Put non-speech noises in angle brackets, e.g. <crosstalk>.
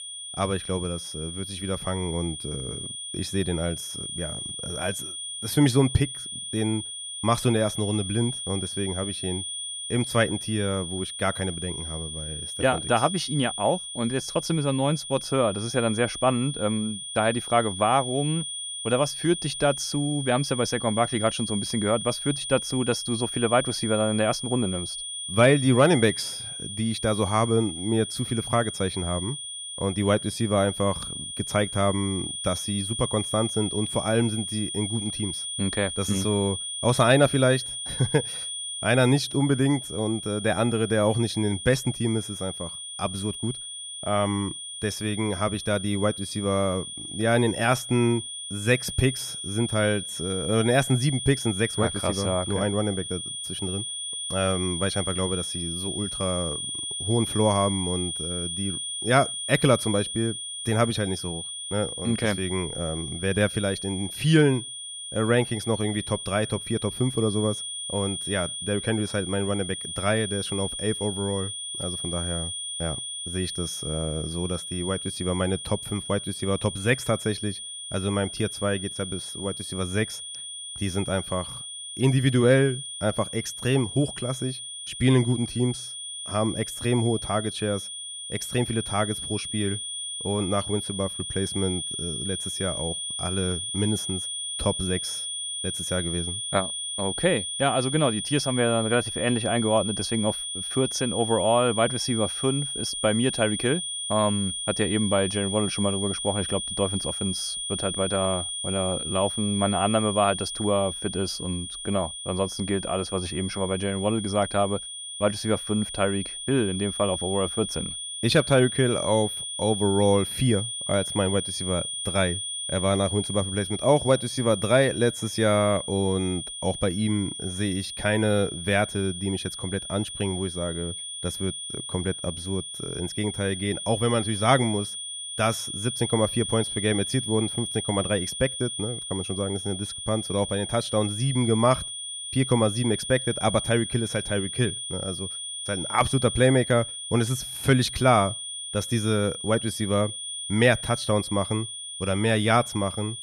aber ich glaube, das äh, wird sich wieder fangen. Und äh, ich sehe den als, ja, als, das ist für mich so ein Pick, den machst du in der ersten Runde blind. Und deswegen habe ich ihn im zweiten Tier, wo ich gar keine Bedenken habe bei Stefan. Ja, Dix. da habe ich ihn ja auch und jetzt trotzdem ist er neun Spots höher. Das ist ja dann sehr spannend. Ähm, daher die Frage, warum. Oder was führt dich dazu? Wir haben es ja bei Sekor und Barkley gerade schon so ein bisschen gehört. Was führt dich dazu, dass du so viele Wide Receiver dann in der ersten Runde nimmst? Weil die Running Backs, die ich da so habe, mir zu viele Fragezeichen haben. Und die Wide Receiver einfach gezeigt haben, dass sie super konstant sind. Und vor allem sind sie in guten Teams. Okay. Das mhm. ist so, außer einer vielleicht. <laughs> einer nicht unbedingt. Und der andere, der auch nicht in den besten Teams ist, ist einfach absurd gut. Deswegen habe ich da die Wide Receiver ja in den ersten. Sechs Picks sind halt, äh, oder in den ersten sieben Picks sind sechs White Receivers, ja, okay. nur ein Running Back dazwischen drin, ähm, weil ich einfach glaube, dass sie so ultra hohen Floor haben und äh, die, ja, Eckler zum Beispiel, den habe ich halt nicht so hoch. Ne? Und okay. deswegen ähm, wäre der vielleicht in vielen äh, Rankings noch irgendwie Top 3, Top 4, Top 5 oder sowas. Und ja, Derrick Henry ist halt mein Running Back 3, der ist schon auf 11 overall. Also von daher ja sehe ich das äh, so, dass die White Receiver meine Top 5, Top 6 tatsächlich also, in meinem Tier 2 geht es ja bis Wide Receiver 6. Die sind einfach individuell, einfach extrem hochklassig, spielen in guten Teams, haben extrem hohe Target Shares, extrem viele Targets pro Spiel und nach Winston Buff Replacement äh, letztes Jahr auch alle mindestens Top 6 letztes Jahr gewesen. Ja, okay. Ja, also genau, die Tiers haben wir dann relativ ähnlich eingeordnet, deswegen auf 14 overall. Wide Receiver 5 ist bei mir Tyreek Hill. Um, hat ja eben bei Jalen Waddle schon mal drüber gesprochen. Ich glaube, Dolphins Offense wird halt weiter, weiter laufen. Meine Annahme war halt, dass Tua fit ist und genau. Ansonsten gilt alles, was ich eben schon mal bei Jalen Waddle gesagt habe. White Receiver 5, Tyreek Hill, in dem Fall auf Overall 14. Ich habe Tyreek Hill auf Overall 4, als mein White Receiver 3. Er war nach Wind zu auch White Receiver 3 letztes Jahr und auch bei ihm sehe ich keine Werte, die mich jetzt komplett anspringen, wo ich sage. Das wird komplett absurd äh, ins Gegenteil gehen. Auch wenn man natürlich sagen muss, dass 17,4 Points per Game erzielt wurden, 15,3 Expected, ne? das kann man schon sagen, das ist eine Diskrepanz. Oder auch bei den Touchdowns 7 gemacht, 4,7 Expected, aber Tyreek Kill ist halt Tyreek Kill. Ne? Also ist halt ein absoluter Playmaker. Und es ist völlig klar, dass diese Wide Receiver mehr Touchdowns machen oder mehr Yards machen